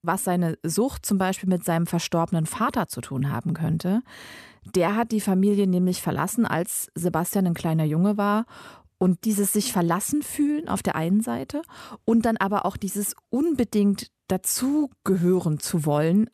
Was seine Sucht zum Beispiel mit seinem verstorbenen Vater zu tun haben könnte. Der hat die Familie nämlich verlassen, als Sebastian ein kleiner Junge war und dieses sich verlassen fühlen auf der einen Seite und dann aber auch dieses unbedingt dazugehören zu wollen